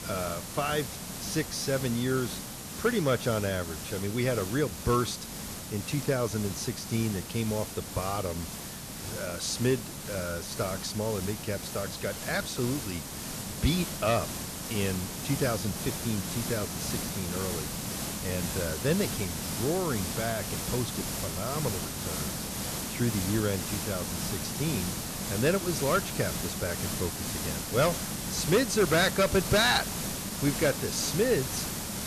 five six seven years pretty much on average i mean we had a real burst in 2016 that came off the bottom uh, smid uh, stocks small and mid cap stocks got absolutely beat up in 2015-2016 early and uh, then they came roaring back and posted phenomenal returns through the year end 2016 and then it was large cap was back in focus again well smids are back up at bat we've got the smids